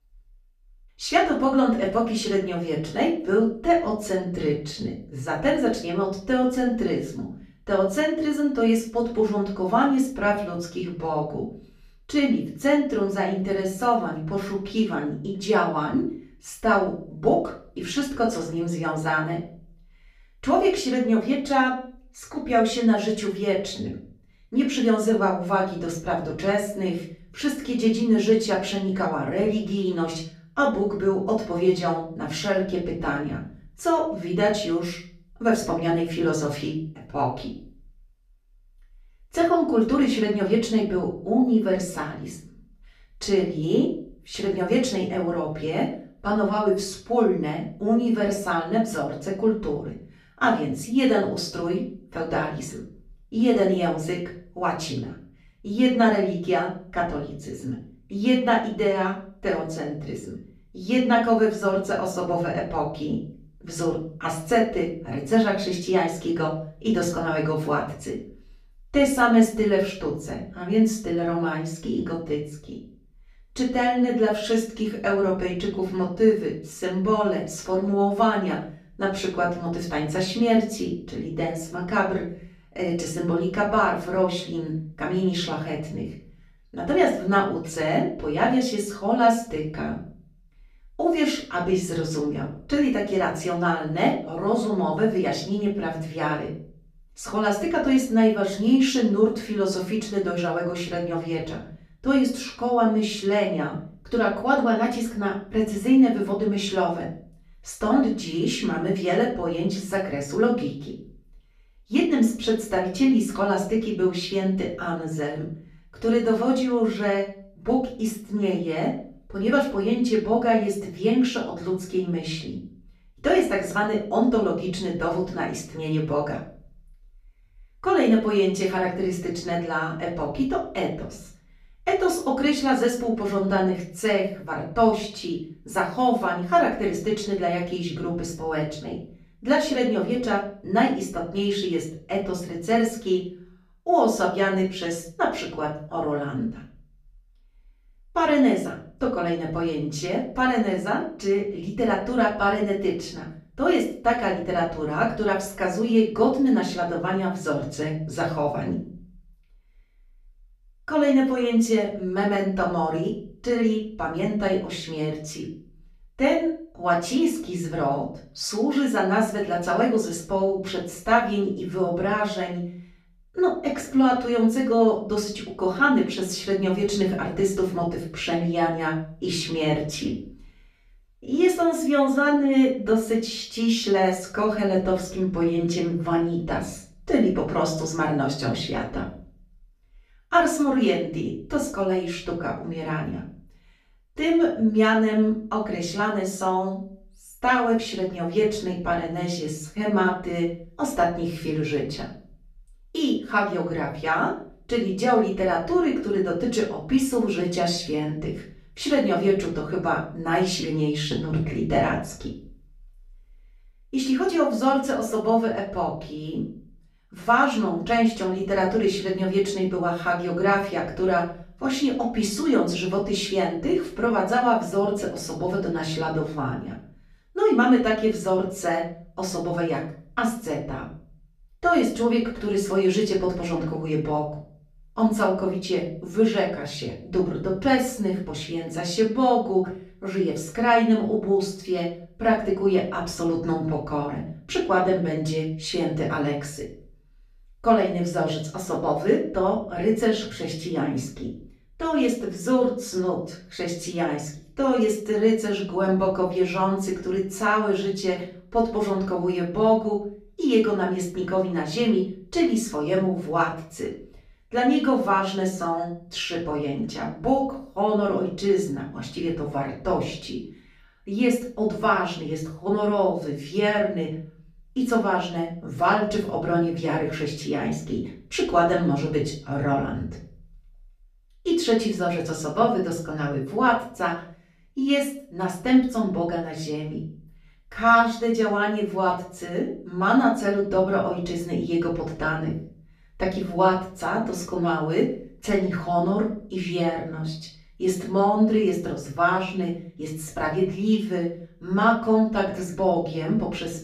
Światopogląd epoki średniowiecznej był teocentryczny. Zatem zaczniemy od teocentryzmu. Teocentryzm to jest podporządkowanie spraw ludzkich Bogu, czyli w centrum zainteresowań, poszukiwań i działań stał Bóg i wszystko co z nim związane. Człowiek średniowiecza skupiał się na życiu wiecznym, nie przywiązywał uwagi do spraw doczesnych, wszystkie dziedziny życia przenikała religijność, a Bóg był odpowiedzią na wszelkie pytania, co widać już. We wspomnianej filozofii epoki. Cechą kultury średniowiecznej był uniwersalizm, czyli w średniowiecznej Europie panowały wspólne uniwersalne wzorce kultury: a więc jeden ustrój feudalizm, jeden język łacina, jedna religia katolicyzm, jedna idea teocentryzm, jednakowe wzorce osobowe epoki. Wzór ascety, rycerza chrześcijańskiego i doskonałego władcy. Te same style w sztuce, a więc styl romański i gotycki. Czytelne dla wszystkich Europejczyków motywy, symbole, sformułowania, np. motyw tańca śmierci, czyli dens makabr, czy symbolika barw, roślin, kamieni szlachetnych. Natomiast w nauce pojawia się scholastyka. Uwierz, abyś zrozumiał, czyli takie racjonalne, rozumowe wyjaśnienie prawd wiary. Scholastyka to jest najważniejszy nurt filozoficzny dojrzałego średniowiecza. To jest szkoła myślenia, która kładła nacisk na precyzyjne wywody myślowe. Stąd dziś mamy wiele pojęć z zakresu logiki. Jednym z przedstawicieli scholastyki był święty Anselm, który dowodził, że Bóg istnieje ponieważ pojęcie Boga jest większe od ludzkiej myśli. I To jest tak zwany ontologiczny dowód na istnienie Boga. Kolejne pojęcie charakterystyczne dla epoki to etos. Etos określa zespół pożądanych cech, wartości, zachowań charakterystyczny dla jakiejś grupy społecznej. Dla średniowiecza najistotniejszy jest etos rycerski uosobiany przez na przykład Orolanda. Pareneza. To kolejne pojęcie, pareneza, czy literatura parenetyczna. To jest taka literatura, która wskazuje godne naśladowania wzorce zachowań. Kolejne pojęcie, memento mori, czyli pamiętaj o śmierci. Ten łaciński zwrot służy za nazwę dla całego zespołu przedstawień i wyobrażeń. No, eksploatującego dosyć ukochany przez średniowiecznych artystów motyw przemijania i śmierci. Jest on związany dosyć ściśle z koheletowskim pojęciem vanitas, czyli po prostu z marnością świata. Ars Moriendi to z kolei sztuka umierania. Tym mianem określane są stałe w średniowiecznej parenezie schematy ostatnich chwil życia. I hagiografia, czyli dział literatury, który dotyczy opisów życia świętych. W średniowieczu to chyba najsilniejszy nurt literacki. Jeśli chodzi o wzorce osobowe epoki, ważną częścią literatury średniowiecznej była hagiografia, która, właśnie opisując żywoty świętych, wprowadzała wzorce osobowe do naśladowania. No i mamy takie wzorce osobowe jak asceta. To jest człowiek, który swoje życie podporządkowuje Bogu. On całkowicie wyrzeka się dóbr doczesnych, poświęca się Bogu, żyje w skrajnym ubóstwie, praktykuje absolutną pokorę. Przykładem będzie święty Aleksy. Kolejny wzorzec osobowy to rycerz chrześcijański. To jest wzór cnót chrześcijańskich. To jest rycerz głęboko wierzący, który całe życie podporządkowuje Bogu. I jego namiestnikowi na ziemi, czyli swojemu władcy. Dla niego ważne są trzy pojęcia: Bóg, honor, ojczyzna, właściwie to wartości. Jest odważny, jest honorowy, wierny i, co ważne, walczy w obronie wiary chrześcijańskiej. Przykładem może być Roland. I trzeci wzorzec osobowy, doskonały władca, jest następcą Boga na ziemi. Każde działanie Władcy ma na celu dobro Ojczyzny i jego poddanych. Taki Władca doskonały ceni honor i wierność, jest mądry, jest rozważny, jest sprawiedliwy, ma kontakt z Bogiem poprzez